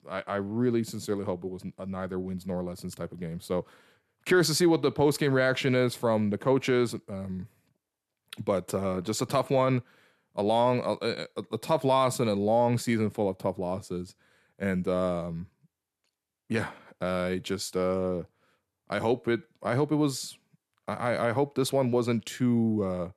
I really sincerely hope it was a neither wins nor lessons type of game. So, curious to see what the post game reaction is from the coaches. Um, but uh, just a tough one, a long, a, a, a tough loss, and a long season full of tough losses. And um, yeah, I just, uh, I hope it, I hope it was, I, I hope this one wasn't too. uh,